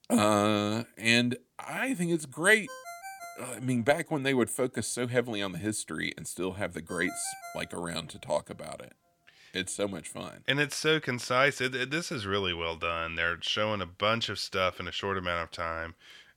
and I think it's great. I mean, back when they would focus so heavily on the history and still have the greats like around to talk about it, it's so much fun. And it's so concise. It, it, this is really well done. They're showing a bunch of stuff in a short amount of time.